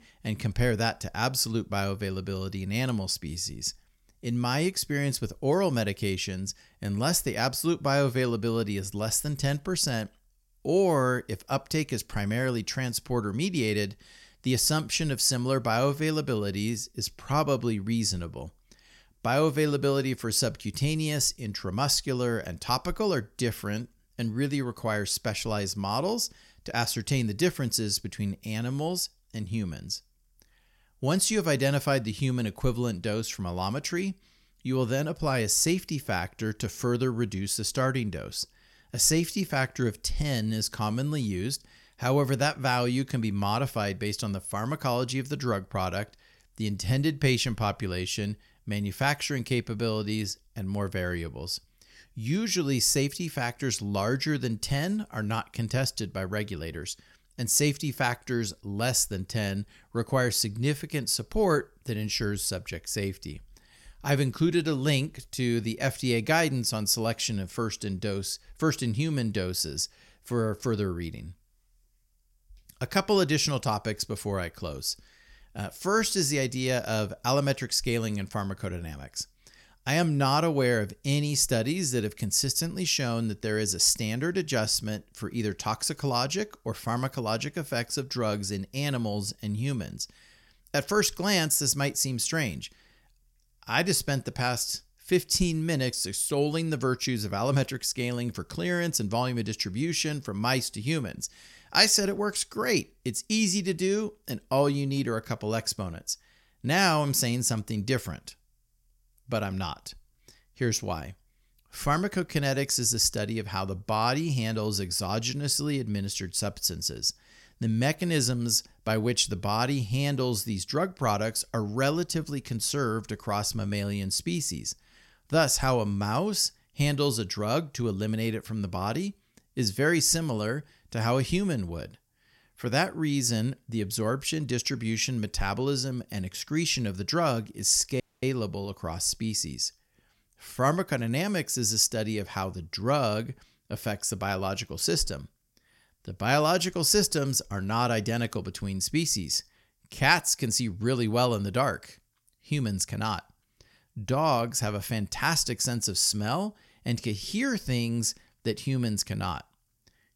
and compare that to absolute bioavailability in animal species. In my experience with oral medications, unless the absolute bioavailability is less than 10%, or if uptake is primarily transporter mediated, the assumption of similar bioavailabilities is probably reasonable. Bioavailability for subcutaneous, intramuscular, and topical are different. And really requires specialized models to ascertain the differences between animals and humans. Once you have identified the human equivalent dose from allometry, you will then apply a safety factor to further reduce the starting dose. A safety factor of 10 is commonly used, however, that value can be modified based on the pharmacology of the drug product, the intended patient population, manufacturing capabilities, and more variables. Usually, safety factors larger than 10 are not contested by regulators, and safety factors less than 10 require significant support that ensures subject safety. I've included a link to the FDA guidance on selection of first in, dose, first in human doses for further reading. A couple additional topics before I close. Uh, first is the idea of allometric scaling and pharmacodynamics. I am not aware of any studies that have consistently shown that there is a standard adjustment for either toxicologic or pharmacologic effects of drugs in animals and humans. At first glance, this might seem strange. I just spent the past 15 minutes extolling the virtues of allometric scaling for clearance and volume of distribution from mice to humans. I said it works great, it's easy to do, and all you need are a couple exponents. Now I'm saying something different. But I'm not. Here's why. Pharmacokinetics is the study of how the body handles exogenously administered substances. The mechanisms by which the body handles these drug products are relatively conserved across mammalian species. Thus, how a mouse handles a drug to eliminate it from the body is very similar to how a human would. For that reason, the absorption, distribution, metabolism, and excretion of the drug is scalable across species. Pharmacodynamics is a study of how the drug affects the biological system. The biological systems are not identical between species. Cats can see really well in the dark, humans cannot. Dogs have a fantastic sense of smell and can hear things that humans cannot.